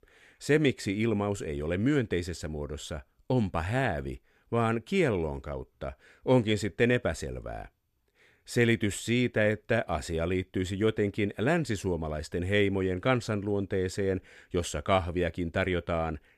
Se, miksi ilmaus ei ole myönteisessä muodossa, onpa häävi, vaan kielloon kautta, onkin sitten epäselvää. Selitys siitä, että asia liittyisi jotenkin länsisuomalaisten heimojen kansanluonteeseen, jossa kahviakin tarjotaan,